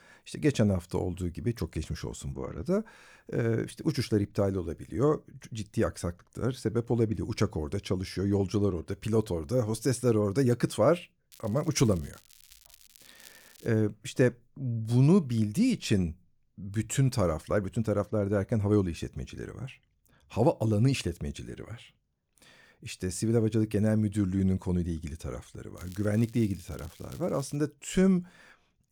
işte geçen hafta olduğu gibi çok geçmiş olsun bu arada işte uçuşlar iptal olabiliyor. Ciddi aksaklıklar sebep olabiliyor. Uçak orada çalışıyor, yolcular orada, pilot orada, hostesler orada, yakıt var ama uçulamıyor. İşte bunu bildiği için bütün taraflar, bütün taraflar derken havayolu işletmecileri var. Hava alanı işletmecileri var. İşte Sivil Havacılık Genel Müdürlüğü'nün konuyla ilgili tarafları var. Güvenlikle ilgili taraflar var. Aslında tüm